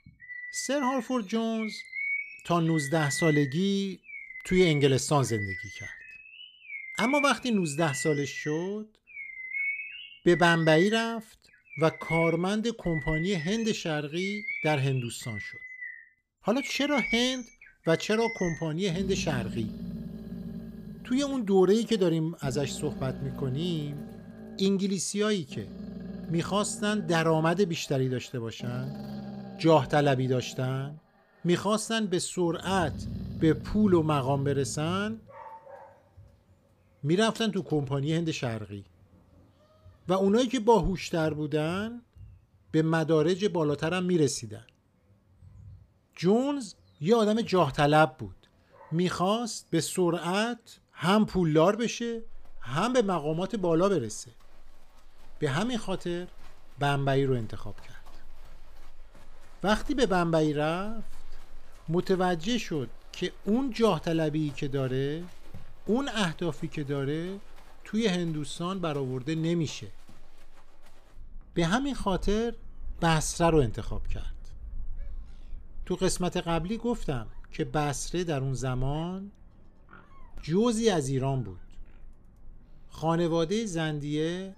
جونز تا 19 سالگی توی انگلستان زندگی کرد اما وقتی 19 سالش شد به بمبعی رفت و کارمند کمپانی هند شرقی در هندوستان شد حالا چرا هند و چرا کمپانی هند شرقی؟ توی اون دورهی که داریم ازش صحبت میکنیم انگلیسی هایی که میخواستن درآمد بیشتری داشته باشن جاه داشتند، داشتن میخواستند به سرعت به پول و مقام برسن میرفتن تو کمپانی هند شرقی و اونایی که باهوشتر بودن به مدارج بالاتر هم میرسیدن جونز یه آدم جاه طلب بود میخواست به سرعت هم پولدار بشه هم به مقامات بالا برسه به همین خاطر بمبایی رو انتخاب کرد وقتی به بمبایی رفت متوجه شد که اون جاه که داره اون اهدافی که داره توی هندوستان برآورده نمیشه به همین خاطر بسره رو انتخاب کرد تو قسمت قبلی گفتم که بسره در اون زمان جوزی از ایران بود خانواده زندیه